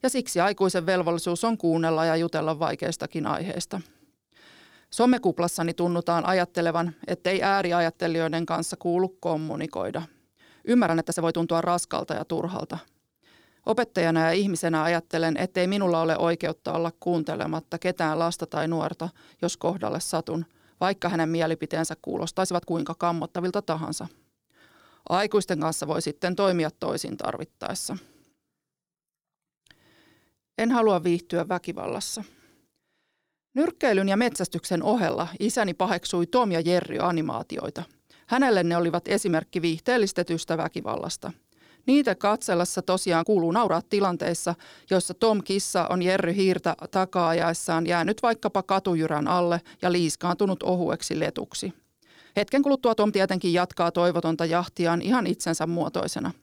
ja siksi aikuisen velvollisuus on kuunnella ja jutella vaikeistakin aiheista. Somekuplassani tunnutaan ajattelevan, ettei ääriajattelijoiden kanssa kuulu kommunikoida. Ymmärrän, että se voi tuntua raskalta ja turhalta. Opettajana ja ihmisenä ajattelen, ettei minulla ole oikeutta olla kuuntelematta ketään lasta tai nuorta, jos kohdalle satun, vaikka hänen mielipiteensä kuulostaisivat kuinka kammottavilta tahansa. Aikuisten kanssa voi sitten toimia toisin tarvittaessa. En halua viihtyä väkivallassa. Nyrkkeilyn ja metsästyksen ohella isäni paheksui Tom ja Jerry-animaatioita. Hänelle ne olivat esimerkki viihteellistetystä väkivallasta. Niitä katsellessa tosiaan kuuluu nauraa tilanteissa, joissa Tom-kissa on Jerry takaa ajaessaan jäänyt vaikkapa katujyrän alle ja liiskaantunut ohueksi letuksi. Hetken kuluttua Tom tietenkin jatkaa toivotonta jahtiaan ihan itsensä muotoisena.